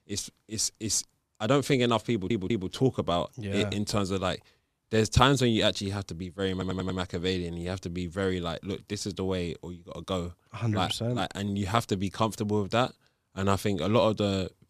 it's it's it's. I don't think enough people talk about yeah. it in terms of like. There's times when you actually have to be very Machiavellian. You have to be very like, look, this is the way, or you gotta go. Hundred like, percent, like, and you have to be comfortable with that. And I think a lot of the